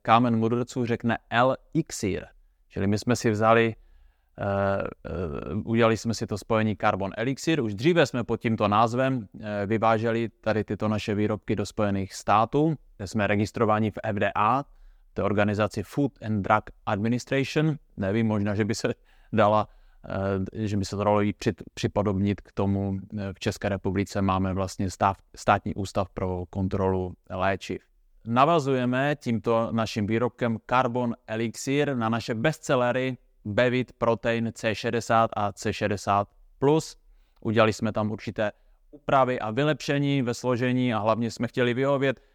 kámen mudrců řekne el-ixir. Čili my jsme si vzali Uh, uh, udělali jsme si to spojení Carbon Elixir. Už dříve jsme pod tímto názvem vyváželi tady tyto naše výrobky do Spojených států. Jsme registrováni v FDA, to je organizaci Food and Drug Administration. Nevím, možná, že by se dala uh, že by se to dalo připodobnit k tomu, v České republice máme vlastně stáv, státní ústav pro kontrolu léčiv. Navazujeme tímto naším výrobkem Carbon Elixir na naše bestsellery, Bevit Protein C60 a C60+. Udělali jsme tam určité úpravy a vylepšení ve složení a hlavně jsme chtěli vyhovět